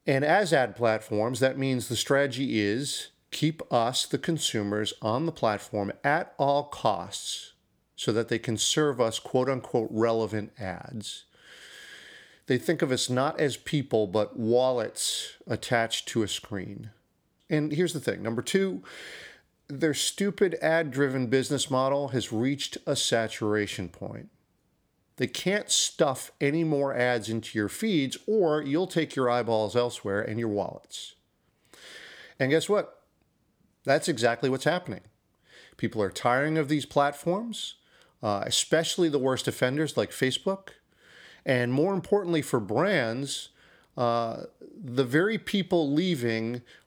And as ad platforms, that means the strategy is. Keep us, the consumers, on the platform at all costs so that they can serve us quote unquote relevant ads. They think of us not as people but wallets attached to a screen. And here's the thing number two, their stupid ad driven business model has reached a saturation point. They can't stuff any more ads into your feeds or you'll take your eyeballs elsewhere and your wallets. And guess what? That's exactly what's happening. People are tiring of these platforms, uh, especially the worst offenders like Facebook. And more importantly for brands, uh, the very people leaving